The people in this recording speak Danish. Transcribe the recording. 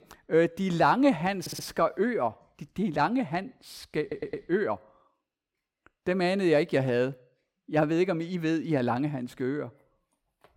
De lange han øer, de, de lange skal øer, dem anede jeg ikke, jeg havde. Jeg ved ikke, om I ved, I har lange skal øer.